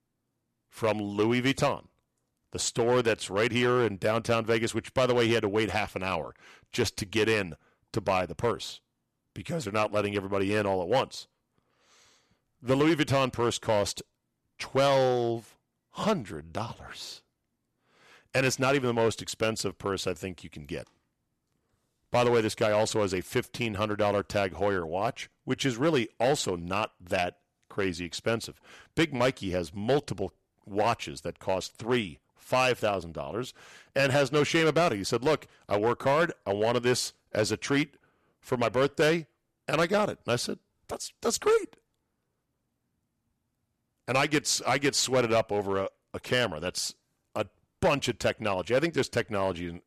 from Louis Vuitton, the store that's right here in downtown Vegas, which by the way, he had to wait half an hour just to get in to buy the purse because they're not letting everybody in all at once. The Louis Vuitton purse cost. Twelve hundred dollars. And it's not even the most expensive purse I think you can get. By the way, this guy also has a fifteen hundred dollar tag hoyer watch, which is really also not that crazy expensive. Big Mikey has multiple watches that cost three, five thousand dollars and has no shame about it. He said, Look, I work hard, I wanted this as a treat for my birthday, and I got it. And I said, That's that's great. And I get, I get sweated up over a, a camera. That's a bunch of technology. I think there's technology in,